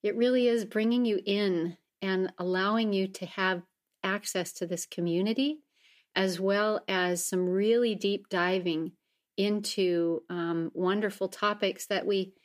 it really is bringing you in and allowing you to have access to this community as well as some really deep diving into um, wonderful topics that we